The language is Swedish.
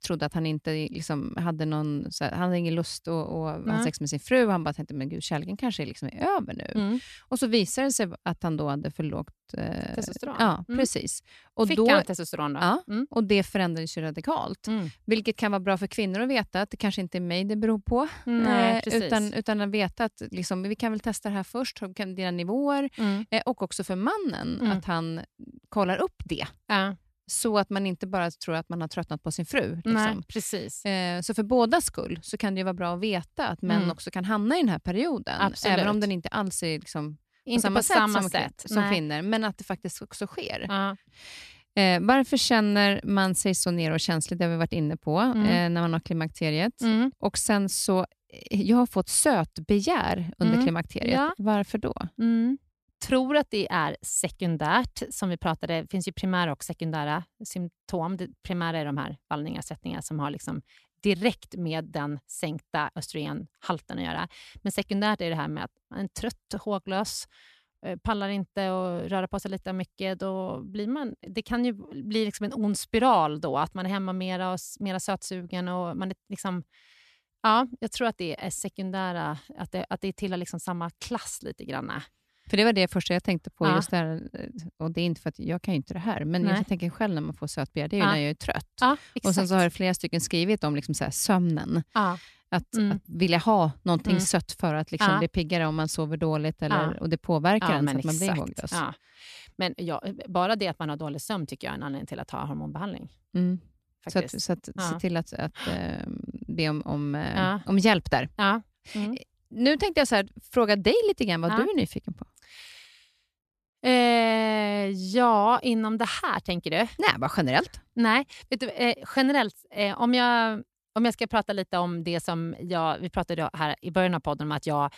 trodde att han inte liksom hade någon så här, han hade ingen hade lust att ha sex med sin fru. Och han bara tänkte att kärleken kanske är liksom över nu. Mm. Och Så visade det sig att han då hade för lågt eh, testosteron. Ja, mm. precis. Och Fick då, han testosteron då? Ja, mm. och det förändrades ju radikalt. Mm. Vilket kan vara bra för kvinnor att veta att det kanske inte är mig det beror på. Nej, eh, utan, utan att veta att liksom, vi kan väl testa det här först, hur kan, dina nivåer. Mm. Eh, och också för mannen, mm. att han kollar upp det. Mm så att man inte bara tror att man har tröttnat på sin fru. Liksom. Nej. precis. Eh, så för båda skull så kan det ju vara bra att veta att män mm. också kan hamna i den här perioden, Absolut. även om den inte alls är liksom, på, samma, på sätt samma sätt som kvinnor, men att det faktiskt också sker. Ja. Eh, varför känner man sig så ner och känslig, det har vi varit inne på, mm. eh, när man har klimakteriet? Mm. Och sen så, Jag har fått begär under mm. klimakteriet. Ja. Varför då? Mm. Jag tror att det är sekundärt, som vi pratade Det finns ju primära och sekundära symptom, Det primära är de här vallningarna som har liksom direkt med den sänkta östrogenhalten att göra. Men sekundärt är det här med att man är trött och håglös, pallar inte och rör på sig lite mycket. Då blir man, det kan ju bli liksom en ond spiral då, att man är hemma mer och mer sötsugen. Och man är liksom, ja, jag tror att det är sekundära, att det, att det tillhör liksom samma klass lite grann. För Det var det första jag tänkte på. Ja. Och det är inte för att jag kan ju inte det här, men Nej. jag tänker själv när man får sötbegär, det är ju ja. när jag är trött. Ja. Och sen så har Flera stycken skrivit om liksom så här sömnen. Ja. Att, mm. att vilja ha någonting mm. sött för att det liksom ja. piggare om man sover dåligt, eller, ja. och det påverkar ja, en ja, så att man exakt. blir alltså. ja. Men ja, Bara det att man har dålig sömn tycker jag är en anledning till att ha hormonbehandling. Mm. Så, att, så att, ja. se till att, att äh, be om, om, ja. eh, om hjälp där. Ja. Mm. Nu tänkte jag så här, fråga dig lite grann vad ja. du är nyfiken på? Eh, ja, inom det här tänker du? Nej, bara generellt. Nej, vet du, eh, generellt. Eh, om, jag, om jag ska prata lite om det som jag, vi pratade här i början av podden, om att jag